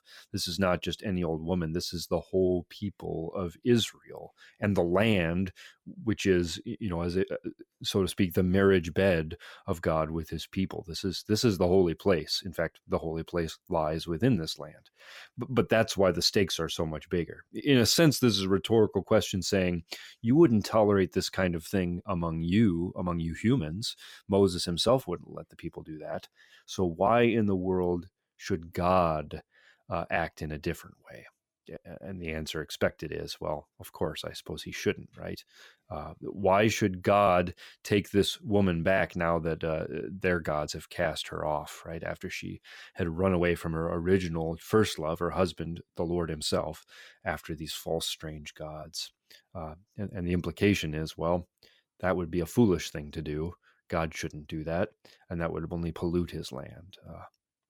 this is not just any old woman this is the whole people of Israel and the land which is you know as it, so to speak the marriage bed of god with his people this is this is the holy place in fact the holy place lies within this land but, but that's why the stakes are so much bigger in a sense this is a rhetorical question saying you wouldn't tolerate this kind of thing among you among you humans moses himself wouldn't let the people do that so why in the world should god uh, act in a different way and the answer expected is, well, of course, I suppose he shouldn't, right? Uh, why should God take this woman back now that uh, their gods have cast her off, right? After she had run away from her original first love, her husband, the Lord Himself, after these false, strange gods. Uh, and, and the implication is, well, that would be a foolish thing to do. God shouldn't do that. And that would only pollute His land. Uh,